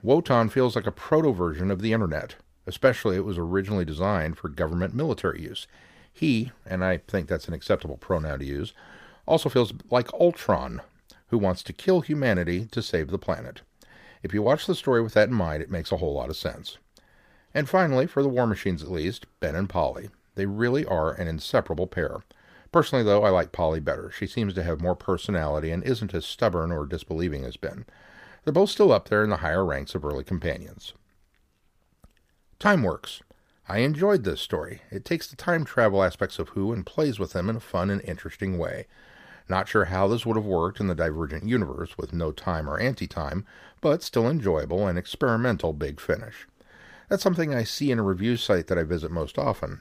Wotan feels like a proto version of the internet, especially it was originally designed for government military use. He, and I think that's an acceptable pronoun to use, also feels like Ultron who wants to kill humanity to save the planet if you watch the story with that in mind it makes a whole lot of sense and finally for the war machines at least ben and polly they really are an inseparable pair personally though i like polly better she seems to have more personality and isn't as stubborn or disbelieving as ben they're both still up there in the higher ranks of early companions time works i enjoyed this story it takes the time travel aspects of who and plays with them in a fun and interesting way not sure how this would have worked in the Divergent Universe with no time or anti time, but still enjoyable and experimental, big finish. That's something I see in a review site that I visit most often,